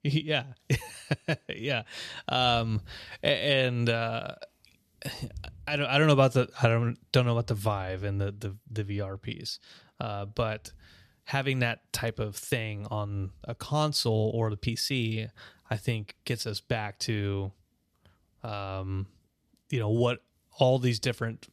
yeah, yeah. Um, and uh, I don't I don't know about the I don't don't know about the vibe and the the, the VR piece, uh, but having that type of thing on a console or the PC, I think gets us back to, um, you know what all these different